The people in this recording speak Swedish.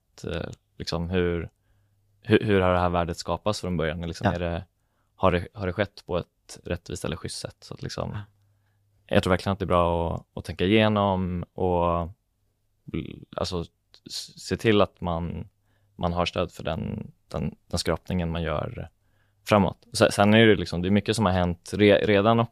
eh, liksom, hur, hur, hur har det här värdet skapats från början? Liksom, ja. är det, har, det, har det skett på ett rättvist eller schysst sätt? Så att, liksom, ja. Jag tror verkligen att det är bra att, att tänka igenom och alltså, se till att man, man har stöd för den, den, den skrapningen man gör framåt. Och sen är det, liksom, det är mycket som har hänt re, redan